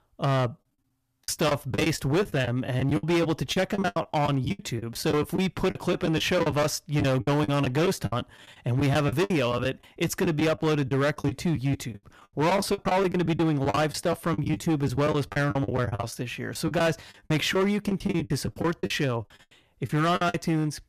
uh, Stuff based with them, and you'll be able to check them out on YouTube. So, if we put a clip in the show of us, you know, going on a ghost hunt and we have a video of it, it's going to be uploaded directly to YouTube. We're also probably going to be doing live stuff from YouTube as well as Paranormal Warehouse this year. So, guys, make sure you continue to support the show. If you're on iTunes,